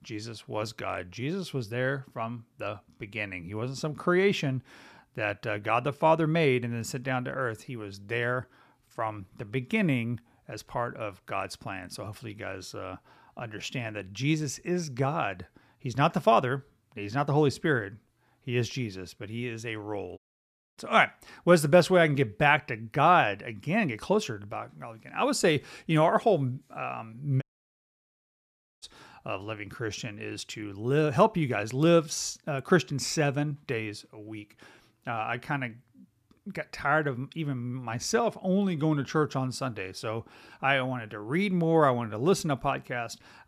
jesus was god jesus was there from the beginning he wasn't some creation that uh, god the father made and then sent down to earth he was there from the beginning as part of God's plan. So, hopefully, you guys uh, understand that Jesus is God. He's not the Father. He's not the Holy Spirit. He is Jesus, but He is a role God. So, all right. What is the best way I can get back to God again? Get closer to God again. I would say, you know, our whole um, message purpose of Living Christian is to live, help you guys live uh, Christian seven days a week. Uh, I kind of. Got tired of even myself only going to church on Sunday, so I wanted to read more. I wanted to listen to podcasts.